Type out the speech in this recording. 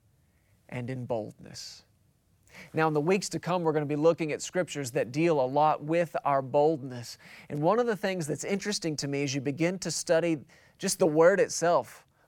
and in boldness. Now in the weeks to come we're going to be looking at scriptures that deal a lot with our boldness. And one of the things that's interesting to me is you begin to study just the word itself,